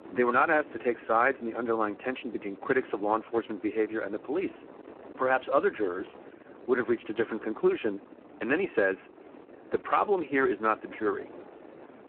They were not asked to take sides in the underlying tension between critics of law enforcement behavior and the police. Perhaps other jurors would have reached a different conclusion. And then he says, the problem here is not the jury.